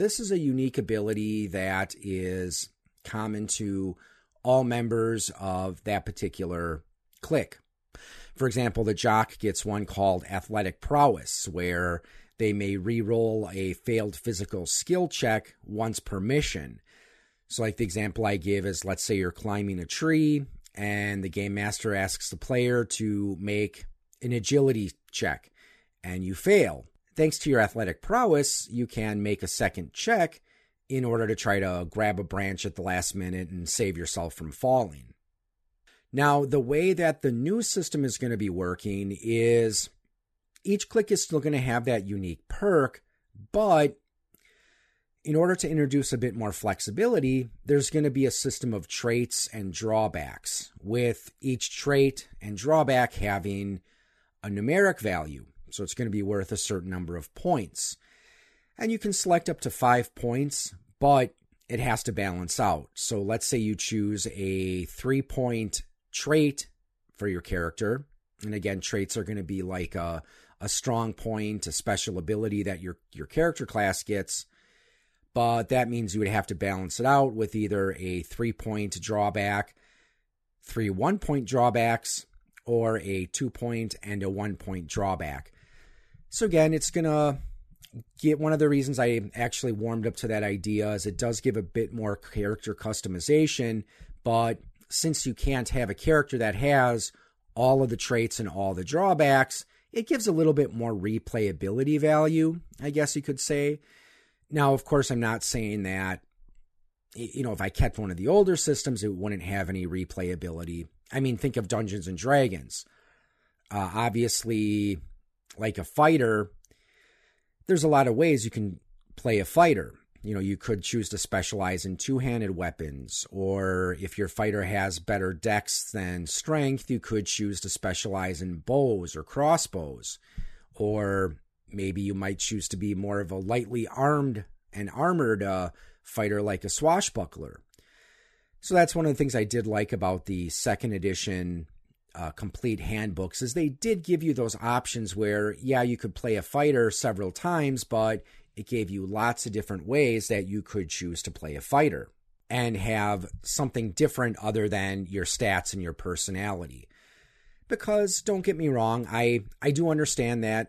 is a unique ability that is common to all members of that particular click. For example, the jock gets one called Athletic Prowess, where they may re roll a failed physical skill check once per mission. So, like the example I give is let's say you're climbing a tree and the game master asks the player to make an agility check and you fail. Thanks to your athletic prowess, you can make a second check in order to try to grab a branch at the last minute and save yourself from falling. Now, the way that the new system is going to be working is. Each click is still going to have that unique perk, but in order to introduce a bit more flexibility, there's going to be a system of traits and drawbacks, with each trait and drawback having a numeric value. So it's going to be worth a certain number of points. And you can select up to five points, but it has to balance out. So let's say you choose a three point trait for your character. And again, traits are going to be like a a strong point, a special ability that your your character class gets. But that means you would have to balance it out with either a 3 point drawback, three 1 point drawbacks or a 2 point and a 1 point drawback. So again, it's going to get one of the reasons I actually warmed up to that idea is it does give a bit more character customization, but since you can't have a character that has all of the traits and all the drawbacks, it gives a little bit more replayability value, I guess you could say. Now, of course, I'm not saying that, you know, if I kept one of the older systems, it wouldn't have any replayability. I mean, think of Dungeons and Dragons. Uh, obviously, like a fighter, there's a lot of ways you can play a fighter you know you could choose to specialize in two-handed weapons or if your fighter has better dex than strength you could choose to specialize in bows or crossbows or maybe you might choose to be more of a lightly armed and armored uh, fighter like a swashbuckler so that's one of the things i did like about the second edition uh, complete handbooks is they did give you those options where yeah you could play a fighter several times but it gave you lots of different ways that you could choose to play a fighter and have something different other than your stats and your personality because don't get me wrong I, I do understand that